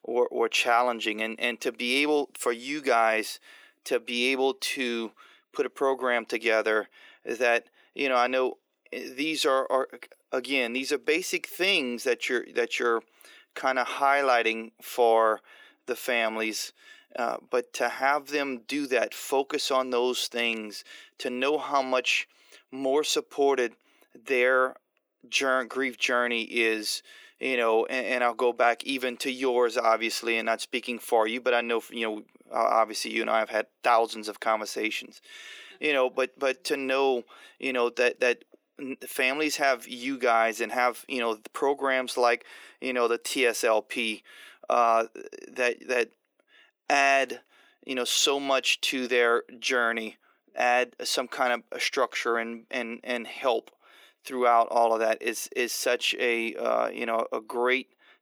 or, or challenging and, and to be able for you guys to be able to put a program together that, you know, I know these are, are again, these are basic things that you're that you're kind of highlighting for the families. Uh, but to have them do that, focus on those things, to know how much more supported their journey, grief journey is. You know, and, and I'll go back even to yours, obviously, and not speaking for you, but I know, you know, obviously, you and I have had thousands of conversations, you know, but but to know, you know, that that families have you guys and have you know the programs like you know the TSLP, uh, that that add, you know, so much to their journey, add some kind of a structure and and and help. Throughout all of that is is such a uh, you know a great